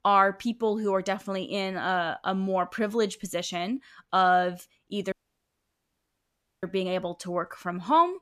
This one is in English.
are people who are definitely in a, a more privileged position of either being able to work from home